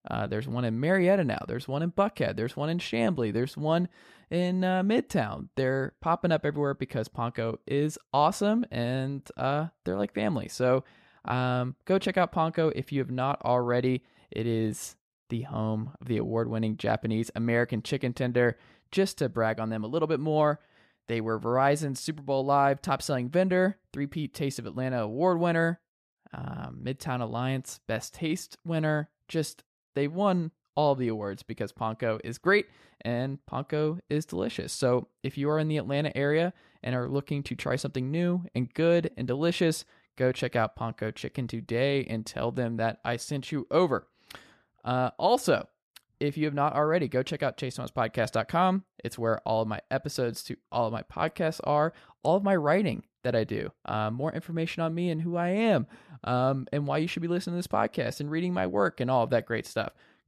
Uh, there's one in Marietta now, there's one in Buckhead, there's one in Shambly. there's one in uh, Midtown. They're popping up everywhere because Ponko is awesome and uh they're like family. So um, go check out Ponko if you have not already. It is the home of the award-winning Japanese American chicken tender, just to brag on them a little bit more. They were Verizon Super Bowl Live top-selling vendor, three-peat Taste of Atlanta Award winner, uh, Midtown Alliance Best Taste winner, just they won all the awards because ponko is great and ponko is delicious so if you are in the atlanta area and are looking to try something new and good and delicious go check out ponko chicken today and tell them that i sent you over uh, also if you have not already go check out dot it's where all of my episodes to all of my podcasts are all of my writing that i do um, more information on me and who i am um, and why you should be listening to this podcast and reading my work and all of that great stuff